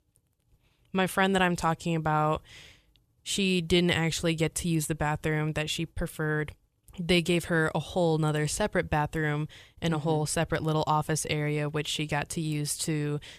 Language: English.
my friend that I'm talking about, she didn't actually get to use the bathroom that she preferred. They gave her a whole nother separate bathroom and mm-hmm. a whole separate little office area, which she got to use to